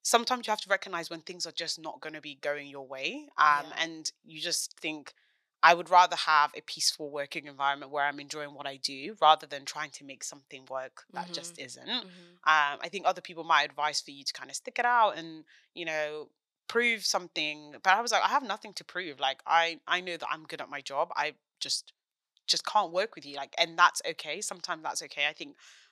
sometimes you have to recognize when things are just not going to be going your way. Um, yeah. and you just think, i would rather have a peaceful working environment where i'm enjoying what i do rather than trying to make something work that mm-hmm. just isn't mm-hmm. um, i think other people might advise for you to kind of stick it out and you know prove something but i was like i have nothing to prove like i i know that i'm good at my job i just just can't work with you like and that's okay sometimes that's okay i think